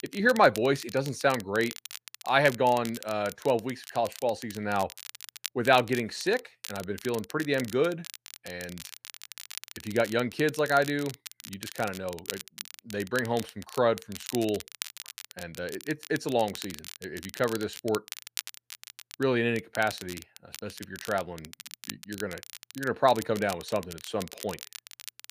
if you hear my voice, it doesn't sound great. I have gone uh, 12 weeks of college football season now without getting sick, and I've been feeling pretty damn good. And if you got young kids like I do, you just kind of know they bring home some crud from school, and uh, it, it's it's a long season. If you cover this sport, really in any capacity, especially if you're traveling, you're gonna you're gonna probably come down with something at some point.